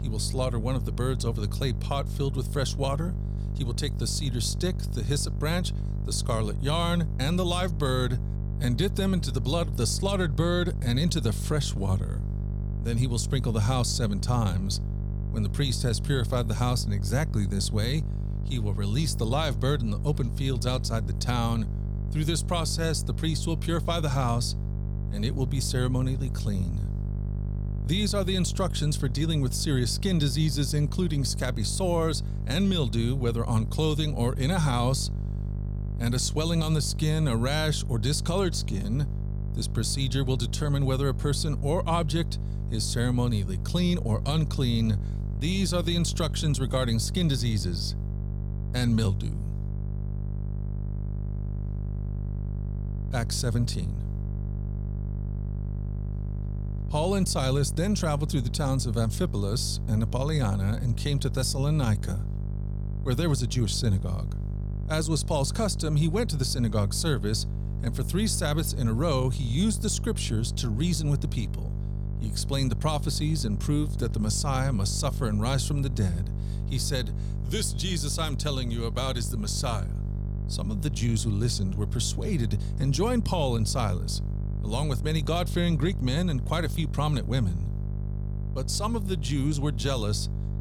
He will slaughter one of the birds over the clay pot filled with fresh water. He will take the cedar stick, the hyssop branch, the scarlet yarn, and the live bird. And dip them into the blood of the slaughtered bird and into the fresh water. Then he will sprinkle the house seven times. When the priest has purified the house in exactly this way, he will release the live bird in the open fields outside the town. Through this process, the priest will purify the house and it will be ceremonially clean. These are the instructions for dealing with serious skin diseases, including scabby sores and mildew, whether on clothing or in a house and a swelling on the skin a rash or discolored skin this procedure will determine whether a person or object is ceremonially clean or unclean these are the instructions regarding skin diseases and mildew act 17 Paul and Silas then traveled through the towns of Amphipolis and Apollonia and came to Thessalonica where there was a Jewish synagogue as was Paul's custom, he went to the synagogue service, and for three Sabbaths in a row he used the Scriptures to reason with the people. He explained the prophecies and proved that the Messiah must suffer and rise from the dead. He said, This Jesus I'm telling you about is the Messiah. Some of the Jews who listened were persuaded and joined Paul and Silas, along with many God fearing Greek men and quite a few prominent women. But some of the Jews were jealous.